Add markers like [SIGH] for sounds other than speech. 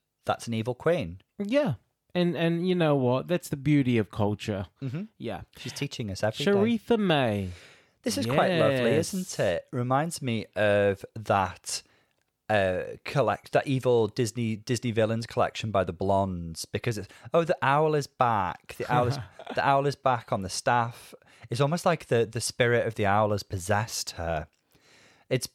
that's an evil queen. Yeah, and and you know what? That's the beauty of culture. Mm-hmm. Yeah, she's teaching us everything. Sharitha May. This is yes. quite lovely, isn't it? Reminds me of that uh collect that evil Disney Disney villains collection by the Blondes because it's oh the owl is back the owl is, [LAUGHS] the owl is back on the staff. It's almost like the the spirit of the owl has possessed her. It's